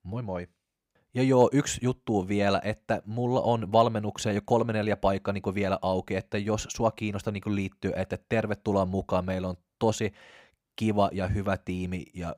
moi moi. Ja joo, yksi juttu vielä, että mulla on valmennuksia jo kolme-neljä paikkaa niin vielä auki, että jos suo kiinnostaa niin liittyy että tervetuloa mukaan. Meillä on tosi. Kiva ja hyvä tiimi ja